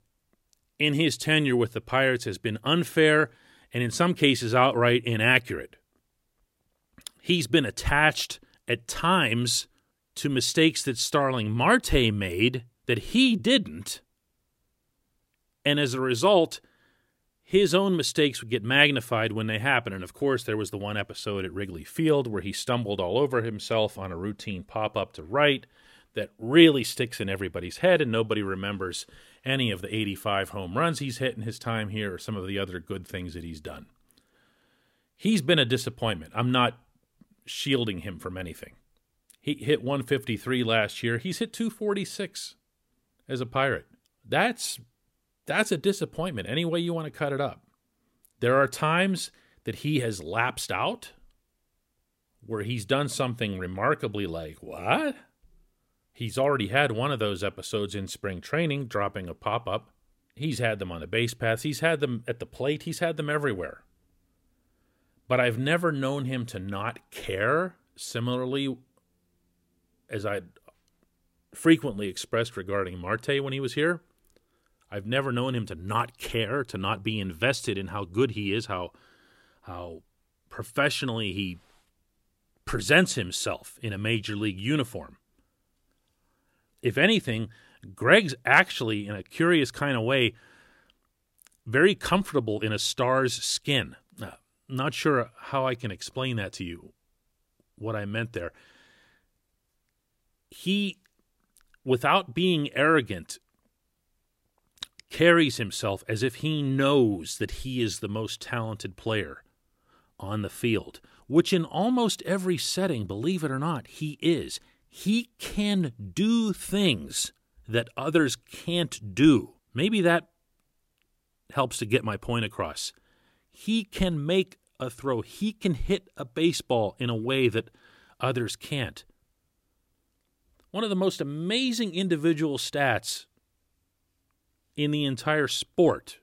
in his tenure with the Pirates has been unfair and, in some cases, outright inaccurate. He's been attached at times to mistakes that Starling Marte made that he didn't. And as a result, his own mistakes would get magnified when they happen, and of course there was the one episode at Wrigley Field where he stumbled all over himself on a routine pop up to right, that really sticks in everybody's head, and nobody remembers any of the 85 home runs he's hit in his time here or some of the other good things that he's done. He's been a disappointment. I'm not shielding him from anything. He hit 153 last year. He's hit 246 as a Pirate. That's that's a disappointment, any way you want to cut it up. There are times that he has lapsed out where he's done something remarkably like, what? He's already had one of those episodes in spring training, dropping a pop up. He's had them on the base paths. He's had them at the plate. He's had them everywhere. But I've never known him to not care, similarly as I frequently expressed regarding Marte when he was here. I've never known him to not care, to not be invested in how good he is, how, how professionally he presents himself in a major league uniform. If anything, Greg's actually, in a curious kind of way, very comfortable in a star's skin. Uh, not sure how I can explain that to you, what I meant there. He, without being arrogant, Carries himself as if he knows that he is the most talented player on the field, which in almost every setting, believe it or not, he is. He can do things that others can't do. Maybe that helps to get my point across. He can make a throw, he can hit a baseball in a way that others can't. One of the most amazing individual stats in the entire sport